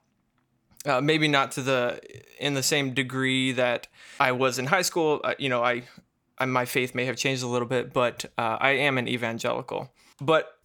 Uh, maybe not to the in the same degree that I was in high school. Uh, you know, I, I my faith may have changed a little bit, but uh, I am an evangelical. But